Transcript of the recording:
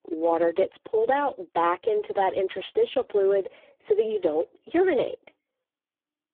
water gets pulled out back into that interstitial fluid so that you don't urinate